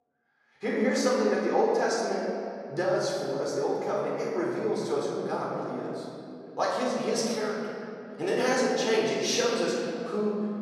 Here, here's something that the Old Testament does for us, the Old Covenant. It reveals to us who God really is, like his, his character. And it hasn't changed. It shows us who